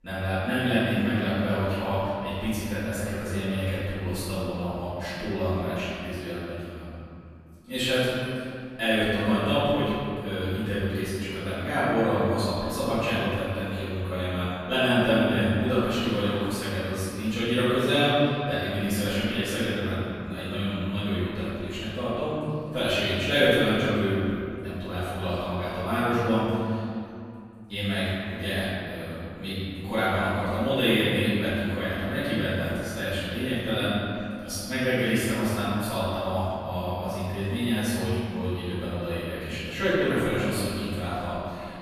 Nem, nem lennék meglepve, hogyha egy picit ezeket az élményeket túlozta volna a Stólandrás idézőjelben nyilván. És hát eljött a nagy nap, hogy interjút készítsek a Deme Gáborra, aznapra szabadságot vettem ki a munkahelyemen, lementem, ugye, hát budapesti vagyok, Szeged az nincs annyira közel, de én mindig szívesen megyek Szegedre, mert egy nagyon, nagyon jó településnek tartom. Feleségem is lejött velem, csak ő nem tudom, elfoglalta magát a városban, én meg ugye még korábban akartam odaérni, vettünk haját a Mekiben, de hát ez teljesen lényegtelen azt megreggeliztem, aztán szaladtam a, a, az intézményhez, hogy, hogy időben odaérjek. És hát a sajtóreferens asszony kint várta